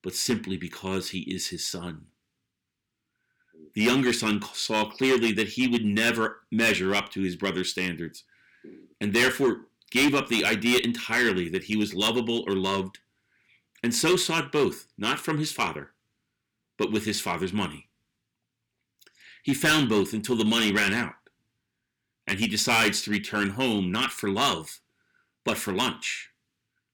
but simply because he is his son. The younger son saw clearly that he would never measure up to his brother's standards, and therefore gave up the idea entirely that he was lovable or loved, and so sought both, not from his father, but with his father's money. He found both until the money ran out, and he decides to return home, not for love, but for lunch.